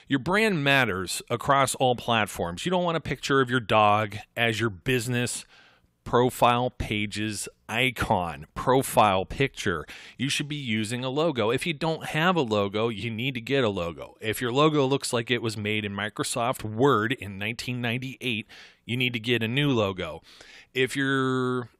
Your brand matters across all platforms. You don't want a picture of your dog as your business profile pages icon, profile picture. You should be using a logo. If you don't have a logo, you need to get a logo. If your logo looks like it was made in Microsoft Word in 1998, you need to get a new logo. If you're.